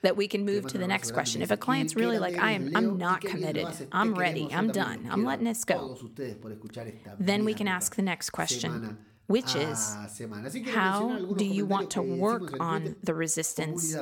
that we can move to the next question if a client's really like i am i'm not committed i'm ready i'm done i'm letting this go then we can ask the next question which is how do you want to work on the resistance